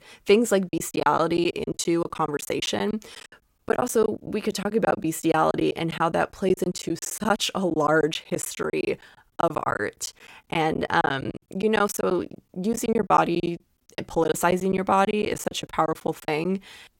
things like bestiality into a conversation. But also, we could talk about bestiality and how that plays into such a large history. Of art, and um, you know, so using your body and politicizing your body is such a powerful thing.